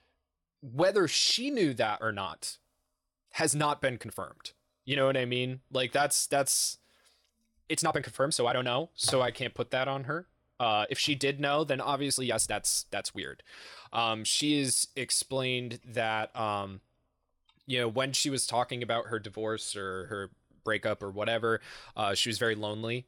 whether she knew that or not has not been confirmed, you know what I mean? Like, that's that's it's not been confirmed, so I don't know, so I can't put that on her. Uh, if she did know, then obviously, yes, that's that's weird. Um, she is explained that, um, you know, when she was talking about her divorce or her breakup or whatever, uh, she was very lonely.